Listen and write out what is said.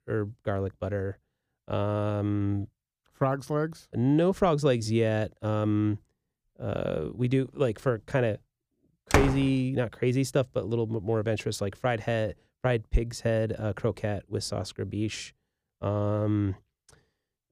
herb garlic butter, um, frogs legs. No frogs legs yet. Um, uh, we do like for kind of crazy, not crazy stuff, but a little bit more adventurous, like fried head, fried pig's head uh, croquette with sauce um, uh